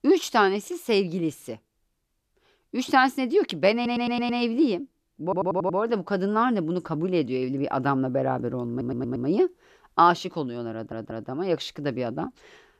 Üç tanesi sevgilisi. Üç tanesine diyor ki ben evliyim. Bu arada bu kadınlar da bunu kabul ediyor evli bir adamla beraber olmayı. Aşık oluyorlar adama. Yakışıklı da bir adam.